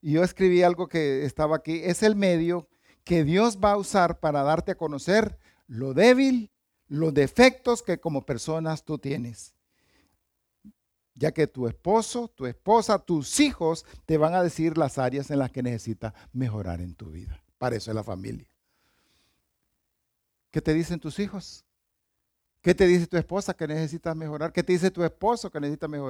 Y yo escribí algo que estaba aquí, es el medio que Dios va a usar para darte a conocer lo débil, los defectos que como personas tú tienes. Ya que tu esposo, tu esposa, tus hijos te van a decir las áreas en las que necesitas mejorar en tu vida. Para eso es la familia. ¿Qué te dicen tus hijos? ¿Qué te dice tu esposa que necesitas mejorar? ¿Qué te dice tu esposo que necesitas